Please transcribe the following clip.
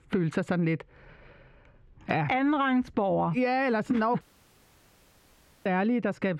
føle sig sådan lidt... Ja. andrangsborger. Ja, eller sådan, okay, særlige, der skal,